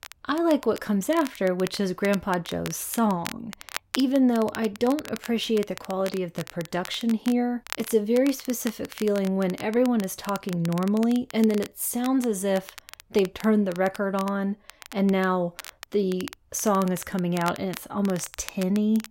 I like what comes after, which is Grandpa Joe's song. Even though I don't appreciate the quality of the production here, it's a very specific feeling when everyone is talking normally, and then it sounds as if they've turned the record on, and now the song is coming out, and it's almost tinny.